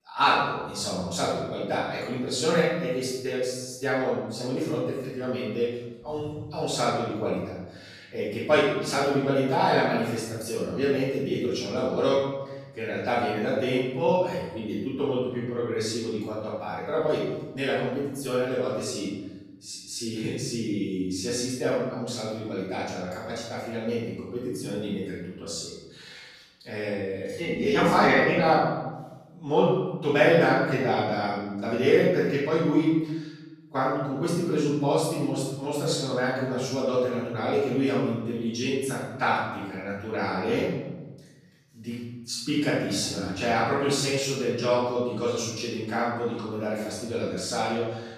alto, insomma, un salto di qualità ecco l'impressione è che stiamo, siamo di fronte effettivamente a un, a un salto di qualità eh, che poi il salto di qualità è la manifestazione, ovviamente dietro c'è un lavoro che in realtà viene da tempo eh, quindi è tutto molto più progressivo di quanto appare, però poi nella competizione alle volte si si, si, si assiste a un, a un salto di qualità, cioè alla capacità finalmente in competizione di mettere tutto assieme eh, sì, diciamo e lo fa che... in maniera molto bella anche da, da, da vedere perché poi lui quando, con questi presupposti most, mostra secondo me anche una sua dote naturale che lui ha un'intelligenza tattica naturale di, spiccatissima, cioè ha proprio il senso del gioco, di cosa succede in campo, di come dare fastidio all'avversario